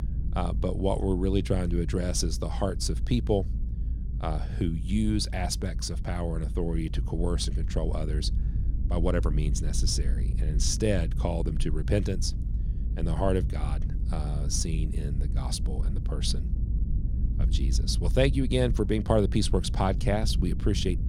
uh, but what we're really trying to address is the hearts of people uh, who use aspects of power and authority to coerce and control others by whatever means necessary, and instead call them to repentance and the heart of God uh, seen in the gospel and the person of Jesus. Well, thank you again for being part of the Peaceworks podcast. We appreciate